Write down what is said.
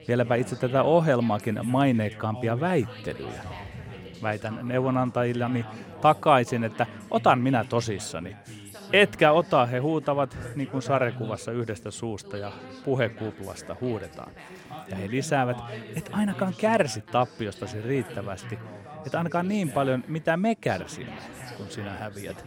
Vieläpä itse tätä ohjelmaakin maineikkaampia väittelyjä. Väitän neuvonantajillani takaisin, että otan minä tosissani etkä ota, he huutavat niin kuin sarjakuvassa yhdestä suusta ja puhekuplasta huudetaan. Ja he lisäävät, että ainakaan kärsi tappiostasi riittävästi, että ainakaan niin paljon, mitä me kärsimme, kun sinä häviät.